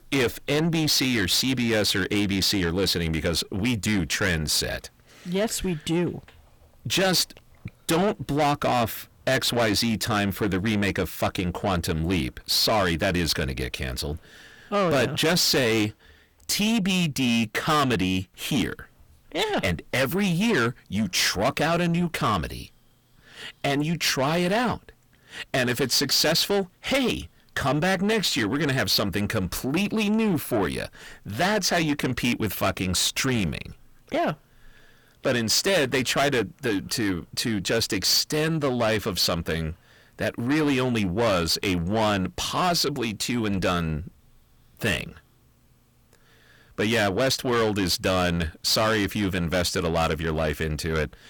if nbc or cbs or abc are listening because we do trend set yes we do just don't block off xyz time for the remake of fucking quantum leap sorry that is going to get canceled oh, but no. just say TBD comedy here. Yeah. And every year you truck out a new comedy and you try it out. And if it's successful, hey, come back next year. We're gonna have something completely new for you. That's how you compete with fucking streaming. Yeah. But instead they try to to, to just extend the life of something that really only was a one possibly two and done thing. But yeah, Westworld is done. Sorry if you've invested a lot of your life into it.